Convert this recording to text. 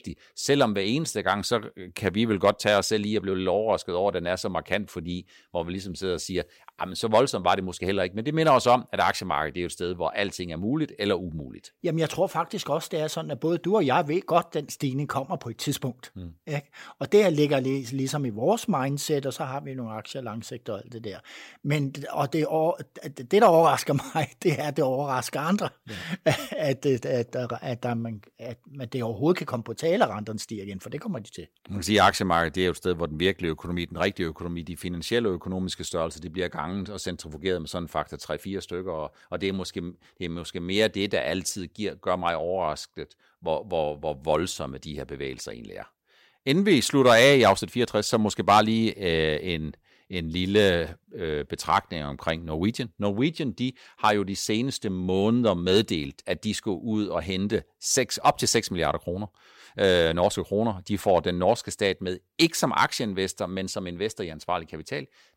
Selvom hver eneste gang, så kan vi vel godt tage os selv lige jo lidt overrasket over, at den er så markant, fordi hvor vi ligesom sidder og siger, at så voldsomt var det måske heller ikke, men det minder os om, at aktiemarkedet er et sted, hvor alting er muligt eller umuligt. Jamen jeg tror faktisk også, det er sådan, at både du og jeg ved godt, at den stigning kommer på et tidspunkt. Mm. Ja, og det her ligger ligesom i vores mindset, og så har vi nogle aktier langsigt og alt det der. Men og det, og det, det, der overrasker mig, det er, at det overrasker andre, mm. at man at, at, at, at, at det overhovedet kan komme på tale, at renterne stiger igen, for det kommer de til. Man kan sige, at aktiemarkedet det er et sted, hvor den virkelige økonomi, den rigtige økonomi, de finansielle og økonomiske størrelser, det bliver ganget og centrifugeret med sådan en faktor 3-4 stykker, og, og det, er måske, det er måske mere det, der altid giver, gør mig overrasket, hvor, hvor hvor voldsomme de her bevægelser egentlig er. Inden vi slutter af i afsnit 64, så måske bare lige øh, en, en lille øh, betragtning omkring Norwegian. Norwegian, de har jo de seneste måneder meddelt, at de skal ud og hente 6, op til 6 milliarder kroner. Øh, norske kroner. De får den norske stat med ikke som aktieinvestor, men som investor i ansvarlig kapital.